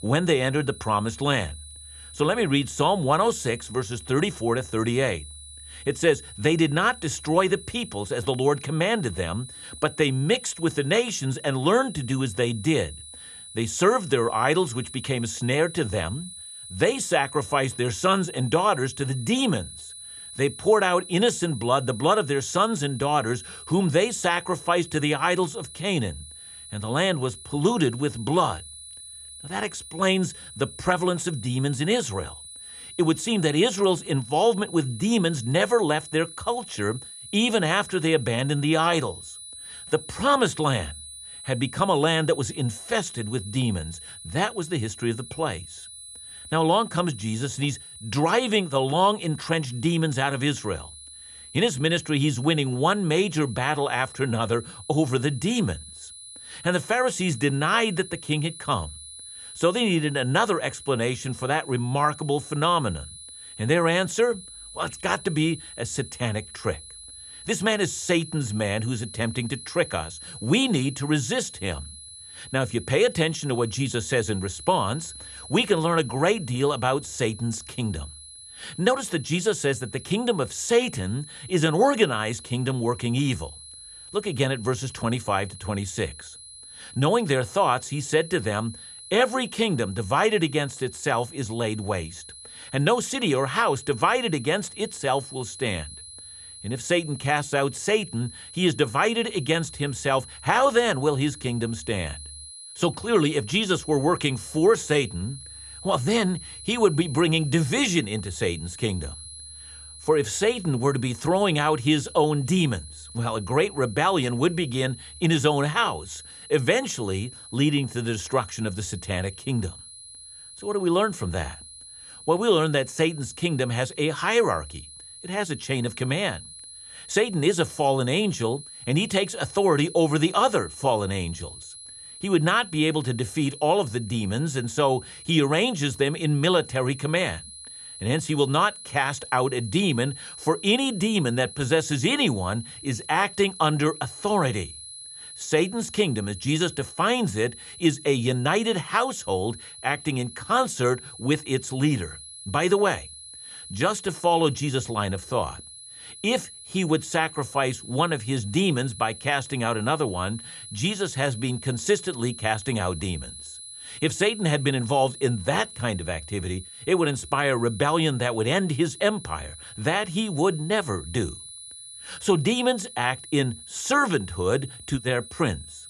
when they entered the promised land. So let me read Psalm 106, verses 34 to 38. It says, They did not destroy the peoples as the Lord commanded them, but they mixed with the nations and learned to do as they did. They served their idols, which became a snare to them. They sacrificed their sons and daughters to the demons. They poured out innocent blood, the blood of their sons and daughters, whom they sacrificed to the idols of Canaan. And the land was polluted with blood. Now that explains the prevalence of demons in Israel. It would seem that Israel's involvement with demons never left their culture, even after they abandoned the idols. The promised land had become a land that was infested with demons. That was the history of the place. Now along comes Jesus, and he's driving the long entrenched demons out of Israel. In his ministry, he's winning one major battle after another over the demons. And the Pharisees denied that the king had come. So, they needed another explanation for that remarkable phenomenon. And their answer well, it's got to be a satanic trick. This man is Satan's man who's attempting to trick us. We need to resist him. Now, if you pay attention to what Jesus says in response, we can learn a great deal about Satan's kingdom. Notice that Jesus says that the kingdom of Satan is an organized kingdom working evil. Look again at verses 25 to 26. Knowing their thoughts, he said to them, Every kingdom divided against itself is laid waste, and no city or house divided against itself will stand. And if Satan casts out Satan, he is divided against himself. How then will his kingdom stand? So clearly, if Jesus were working for Satan, well, then he would be bringing division into Satan's kingdom. For if Satan were to be throwing out his own demons, well, a great rebellion would begin in his own house, eventually leading to the destruction of the satanic kingdom. So, what do we learn from that? Well, we learn that Satan's kingdom has a hierarchy, it has a chain of command. Satan is a fallen angel, and he takes authority over the other fallen angels. He would not be able to defeat all of the demons, and so he arranges them in military command. And hence he will not cast out a demon, for any demon that possesses anyone is acting under authority. Satan's kingdom, as Jesus defines it, is a united household acting in concert with its leader. By the way, just to follow Jesus' line of thought, if he would sacrifice one of his demons by casting out another one, Jesus has been consistently casting out demons. If Satan had been involved in that kind of activity, it would inspire rebellion that would end his empire. That he would never do. So demons act in servanthood to their prince.